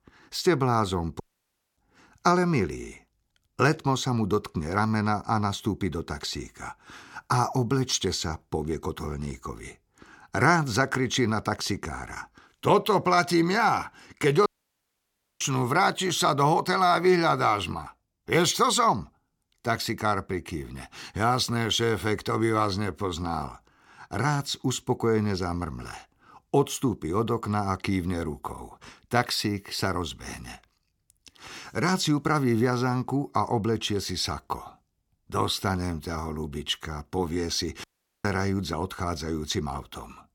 Ste blázom, povie Ale milí. letmo sa mu dotkne ramena a nastúpi do taxíka. A oblečte sa, povie kotolníkovi. Rád zakričí na taxikára. Toto platím ja. Keď odvezieš slečnu, vrátiš sa do hotela a vyhľadáš ma. Vieš, som? Taxikár prikývne. Jasné, šéfe, kto by vás nepoznal. Rác uspokojene zamrmle. Odstúpi od okna a kývne rukou. Taxík sa rozbehne. Rác si upraví viazanku a oblečie si sako. Dostanem ťa, holubička, povie si, pozerajúc za odchádzajúcim autom.